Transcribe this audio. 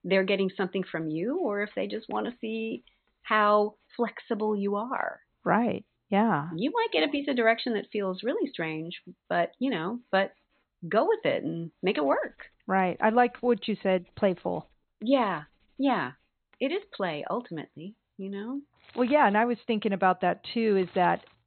they're getting something from you or if they just want to see how flexible you are right yeah you might get a piece of direction that feels really strange but you know but go with it and make it work Right. I like what you said playful. Yeah. Yeah. It is play, ultimately, you know? Well, yeah. And I was thinking about that too is that,